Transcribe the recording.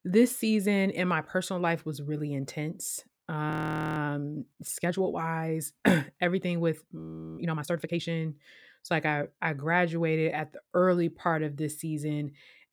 this season in my personal life was really intense. Um schedule-wise, everything with, you know, my certification. So like I I graduated at the early part of this season